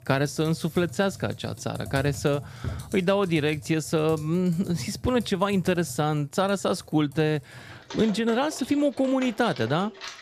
care să însuflețească acea țară, care să îi dau o direcție, să îi spună ceva interesant, țara să asculte. În general să fim o comunitate, da?